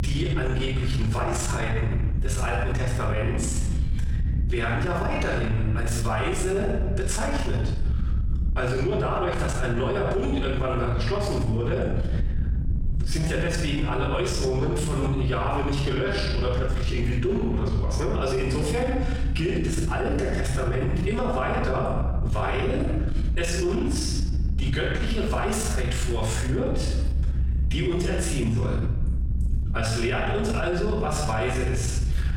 die angeblichen Weisheiten des Alten Testaments werden ja weiterhin als Weise bezeichnet. Also nur dadurch, dass ein neuer Bund irgendwann mal geschlossen wurde, sind ja deswegen alle Äußerungen von ja, nicht gelöscht oder plötzlich irgendwie dumm oder sowas. Ne? Also insofern gilt das Alte Testament immer weiter, weil es uns die göttliche Weisheit vorführt, die uns erziehen soll. Es lehrt uns also, was weise ist.